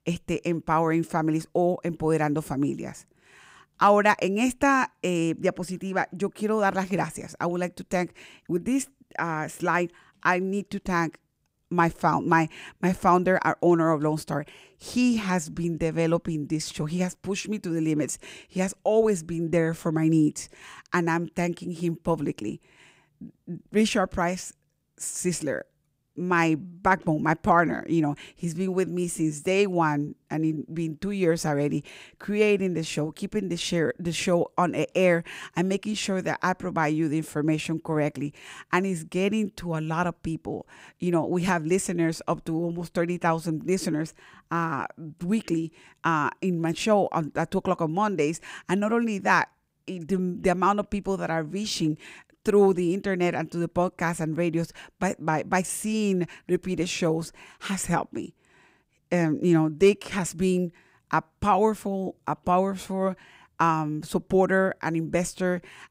este Empowering Families o empoderando familias ahora en esta eh, diapositiva yo quiero dar las gracias I would like to thank with this uh, slide I need to thank My, found, my, my founder, our owner of Lone Star, he has been developing this show. He has pushed me to the limits. He has always been there for my needs, and I'm thanking him publicly. Richard Price Sizzler. My backbone, my partner, you know, he's been with me since day one and it's been two years already, creating the show, keeping the show on the air and making sure that I provide you the information correctly. And it's getting to a lot of people. You know, we have listeners up to almost 30,000 listeners uh, weekly uh, in my show on, at two o'clock on Mondays. And not only that, the, the amount of people that are reaching. Through the internet and to the podcasts and radios, by, by, by seeing repeated shows has helped me. Um, you know, Dick has been a powerful, a powerful um, supporter and investor,